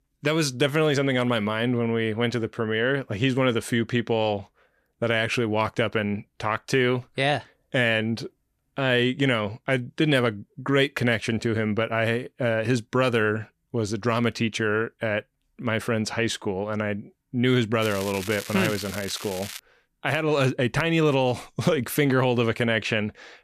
that was definitely something on my mind when we went to the premiere like he's one of the few people that I actually walked up and talked to yeah and I you know I didn't have a great connection to him but I uh, his brother was a drama teacher at my friend's high school and I knew his brother a little bit when hmm. I was in high school I had a, a tiny little like fingerhold of a connection